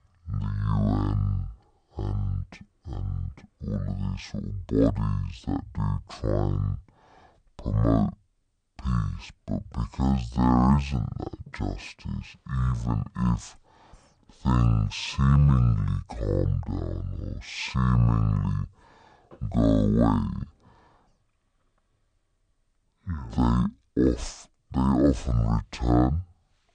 the UN and and all of these sort of bodies that do try and promote peace, but because there isn't that justice, even if things seemingly calm down or seemingly go away, yeah. they of, they often return,